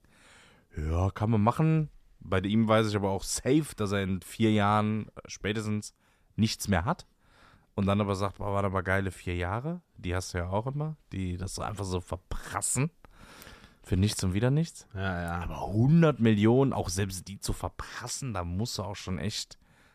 Ja, kann man machen. Bei ihm weiß ich aber auch safe, dass er in vier Jahren spätestens nichts mehr hat. Und dann aber sagt, war aber geile vier Jahre. Die hast du ja auch immer, die das einfach so verprassen für nichts und wieder nichts? Ja, ja. Aber 100 Millionen auch selbst die zu verpassen, da muss er auch schon echt